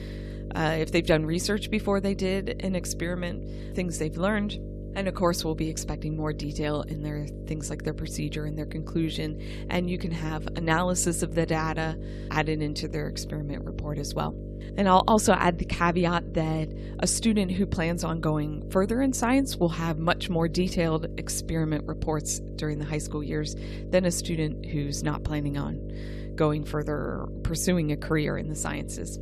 if they've done research before, they did an experiment, things they've learned. And of course, we'll be expecting more detail in their things like their procedure and their conclusion. And you can have analysis of the data added into their experiment report as well. And I'll also add the caveat that a student who plans on going further in science will have much more detailed experiment reports during the high school years than a student who's not planning on going further or pursuing a career in the sciences.